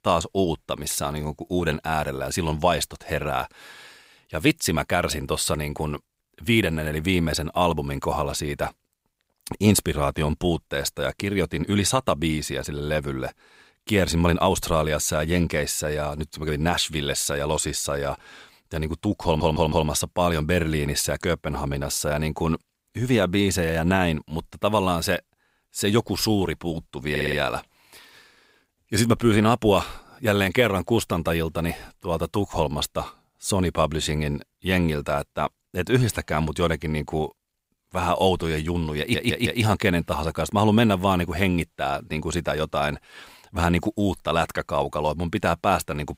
taas uutta, missä on niin kuin uuden äärellä. Ja silloin vaistot herää. Ja vitsi mä kärsin tossa... Niin kuin Viidennen eli viimeisen albumin kohdalla siitä inspiraation puutteesta ja kirjoitin yli sata biisiä sille levylle. Kiersin, mä olin Australiassa ja Jenkeissä ja nyt mä kävin ja Losissa ja, ja niin kuin Tukholmassa paljon, Berliinissä ja Kööpenhaminassa ja niin kuin hyviä biisejä ja näin, mutta tavallaan se, se joku suuri puuttu vielä. Ja sitten mä pyysin apua jälleen kerran kustantajiltani tuolta Tukholmasta Sony Publishingin jengiltä, että että yhdistäkään mut joidenkin niinku vähän outojen junnujen, ihan kenen tahansa kanssa. Mä haluan mennä vaan niinku hengittää niinku sitä jotain vähän niinku uutta lätkäkaukaloa. Mun pitää päästä niinku